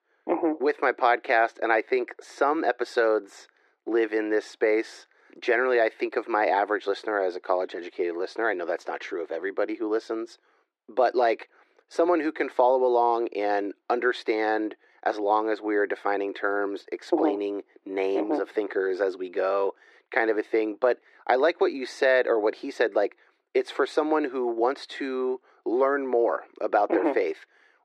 with my podcast and i think some episodes live in this space Generally, I think of my average listener as a college educated listener. I know that's not true of everybody who listens, but like someone who can follow along and understand as long as we're defining terms, explaining mm-hmm. names mm-hmm. of thinkers as we go, kind of a thing. But I like what you said or what he said. Like it's for someone who wants to learn more about mm-hmm. their faith,